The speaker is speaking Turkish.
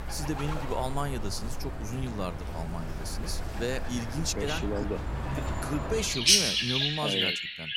Siz de benim gibi Almanya'dasınız. Çok uzun yıllardır Almanya'dasınız evet. ve ilginç 45 gelen... 45 yıl oldu. 45 yıl değil mi? İnanılmaz evet. gerçekten